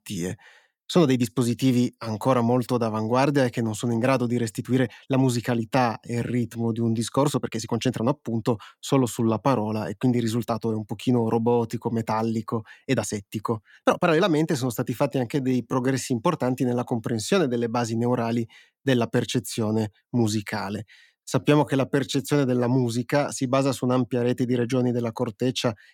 Sono dei dispositivi ancora molto d'avanguardia e che non sono in grado di restituire la musicalità e il ritmo di un discorso perché si concentrano appunto solo sulla parola e quindi il risultato è un pochino robotico, metallico ed asettico. Però parallelamente sono stati fatti anche dei progressi importanti nella comprensione delle basi neurali della percezione musicale. Sappiamo che la percezione della musica si basa su un'ampia rete di regioni della corteccia